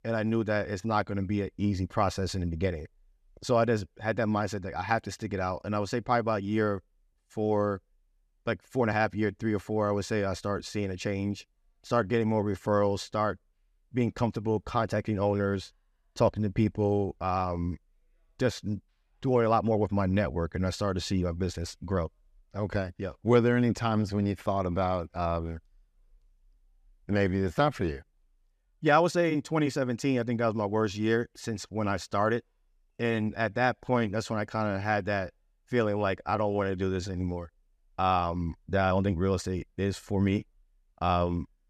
and I knew that it's not going to be an easy process in the beginning. So I just had that mindset that I have to stick it out, and I would say probably about year four, like four and a half, year three or four, I would say I start seeing a change, start getting more referrals, start being comfortable contacting owners, talking to people, um, just doing a lot more with my network, and I started to see my business grow. Okay. Yeah. Were there any times when you thought about um, maybe it's not for you? Yeah, I would say in 2017. I think that was my worst year since when I started. And at that point, that's when I kind of had that feeling like I don't want to do this anymore. Um, that I don't think real estate is for me. Um,